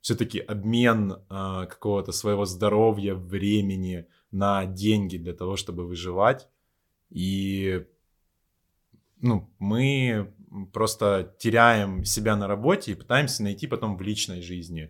все-таки обмен а, какого-то своего здоровья, времени на деньги для того, чтобы выживать. И ну, мы просто теряем себя на работе и пытаемся найти потом в личной жизни.